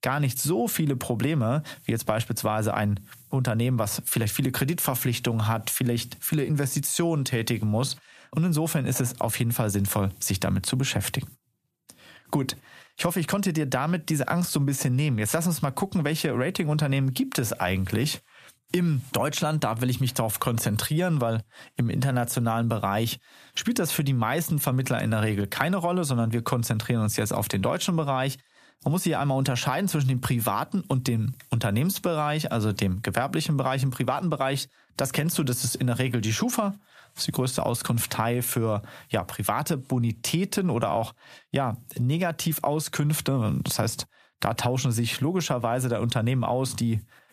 gar nicht so viele Probleme, wie jetzt beispielsweise ein Unternehmen, was vielleicht viele Kreditverpflichtungen hat, vielleicht viele Investitionen tätigen muss, und insofern ist es auf jeden Fall sinnvoll, sich damit zu beschäftigen. Gut, ich hoffe, ich konnte dir damit diese Angst so ein bisschen nehmen. Jetzt lass uns mal gucken, welche Ratingunternehmen gibt es eigentlich im Deutschland. Da will ich mich darauf konzentrieren, weil im internationalen Bereich spielt das für die meisten Vermittler in der Regel keine Rolle, sondern wir konzentrieren uns jetzt auf den deutschen Bereich. Man muss hier einmal unterscheiden zwischen dem privaten und dem Unternehmensbereich, also dem gewerblichen Bereich im privaten Bereich. Das kennst du, das ist in der Regel die Schufa. Das ist die größte Auskunft für ja, private Bonitäten oder auch ja, Negativauskünfte. Das heißt, da tauschen sich logischerweise der Unternehmen aus, die